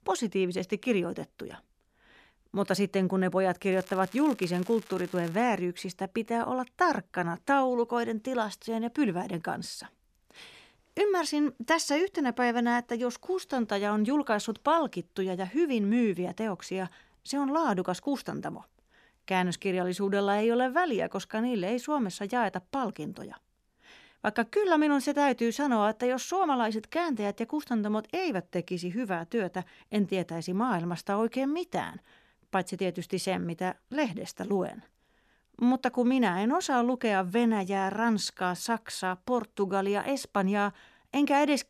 positiivisesti kirjoitettuja. Mutta sitten kun ne pojat kirjoittavat julkisen kulttuurituen vääryyksistä, pitää olla tarkkana taulukoiden, tilastojen ja pylväiden kanssa. Ymmärsin tässä yhtenä päivänä, että jos kustantaja on julkaissut palkittuja ja hyvin myyviä teoksia, se on laadukas kustantamo. Käännöskirjallisuudella ei ole väliä, koska niille ei Suomessa jaeta palkintoja. Vaikka kyllä minun se täytyy sanoa, että jos suomalaiset kääntäjät ja kustantamot eivät tekisi hyvää työtä, en tietäisi maailmasta oikein mitään. Paitsi tietysti sen, mitä lehdestä luen. Mutta kun minä en osaa lukea Venäjää, Ranskaa, Saksaa, Portugalia, Espanjaa, enkä edes